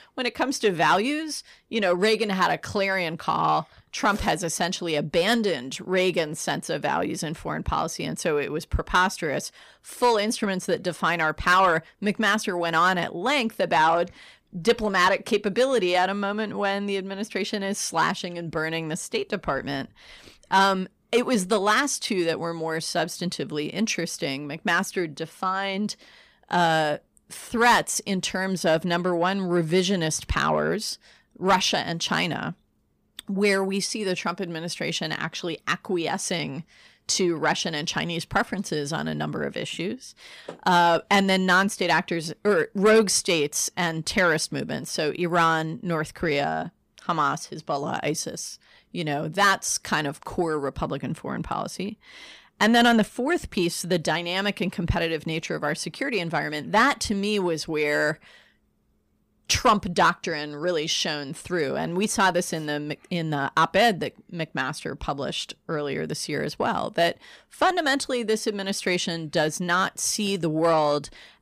when it comes to values, you know, Reagan had a clarion call. Trump has essentially abandoned Reagan's sense of values in foreign policy. And so it was preposterous. Full instruments that define our power. McMaster went on at length about diplomatic capability at a moment when the administration is slashing and burning the State Department. Um, it was the last two that were more substantively interesting. McMaster defined uh, threats in terms of number one, revisionist powers, Russia and China, where we see the Trump administration actually acquiescing to Russian and Chinese preferences on a number of issues. Uh, and then non state actors or er, rogue states and terrorist movements. So Iran, North Korea, Hamas, Hezbollah, ISIS you know that's kind of core republican foreign policy and then on the fourth piece the dynamic and competitive nature of our security environment that to me was where trump doctrine really shone through and we saw this in the in the op-ed that mcmaster published earlier this year as well that fundamentally this administration does not see the world